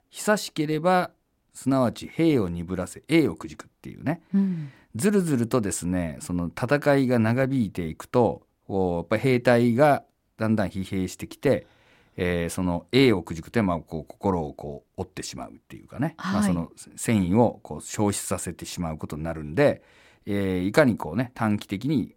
久しければすなわち兵をにぶらせ英をくじくっていうね。うんずるずるとですねその戦いが長引いていくとこうやっぱ兵隊がだんだん疲弊してきて、えー、その栄をくじくてまあこう心を折ってしまうっていうかね、はいまあ、その繊維をこう消失させてしまうことになるんで、えー、いかにこうね短期的に